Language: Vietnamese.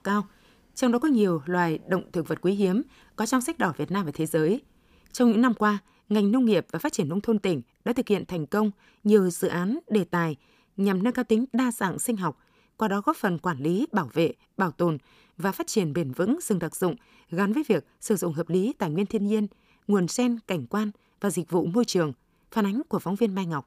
cao, trong đó có nhiều loài động thực vật quý hiếm có trong sách đỏ Việt Nam và thế giới. Trong những năm qua, ngành nông nghiệp và phát triển nông thôn tỉnh đã thực hiện thành công nhiều dự án đề tài nhằm nâng cao tính đa dạng sinh học qua đó góp phần quản lý, bảo vệ, bảo tồn và phát triển bền vững rừng đặc dụng gắn với việc sử dụng hợp lý tài nguyên thiên nhiên, nguồn sen, cảnh quan và dịch vụ môi trường, phản ánh của phóng viên Mai Ngọc.